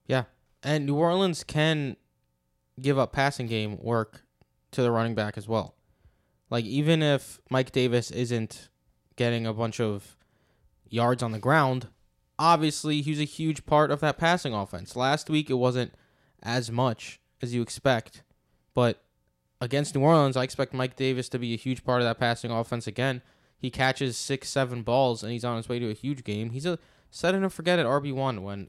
Yeah. And New Orleans can give up passing game work to the running back as well. Like, even if Mike Davis isn't getting a bunch of yards on the ground, obviously he's a huge part of that passing offense. Last week it wasn't as much as you expect, but against New Orleans I expect Mike Davis to be a huge part of that passing offense again. He catches 6, 7 balls and he's on his way to a huge game. He's a set and a forget at RB1 when